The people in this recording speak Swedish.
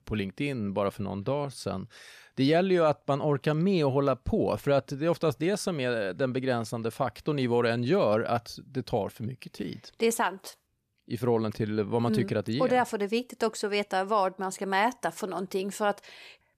på LinkedIn bara för någon dag sedan. Det gäller ju att man orkar med och hålla på för att det är oftast det som är den begränsande faktorn i vad det än gör att det tar för mycket tid. Det är sant. I förhållande till vad man mm. tycker att det ger. Och därför är det viktigt också att veta vad man ska mäta för någonting för att